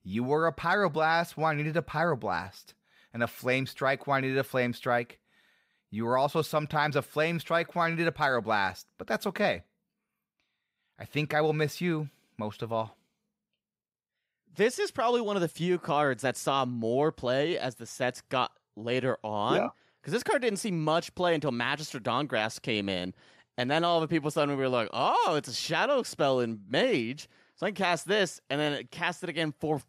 you were a pyroblast when i needed a pyroblast and a flame strike when i needed a flame strike. You were also sometimes a flame strike when you did a pyroblast, but that's okay. I think I will miss you, most of all. This is probably one of the few cards that saw more play as the sets got later on. Because yeah. this card didn't see much play until Magister Dongrass came in. And then all of the people suddenly were like, Oh, it's a shadow spell in Mage. So I can cast this and then it cast it again for